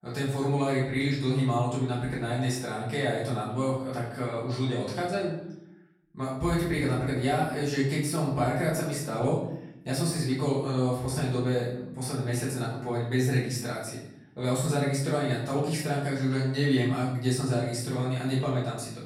ten formulár je príliš dlhý, málo to byť napríklad na jednej stránke a je to na dvojoch a tak už ľudia odchádzajú. Poviem ti príklad. Napríklad ja, že keď som párkrát sa mi stalo, ja som si zvykol v poslednej dobe, posledné mesiace nakupovať bez registrácie. Lebo ja už som zaregistrovaný na toľkých stránkach, že už ani neviem, a kde som zaregistrovaný a nepamätám si to.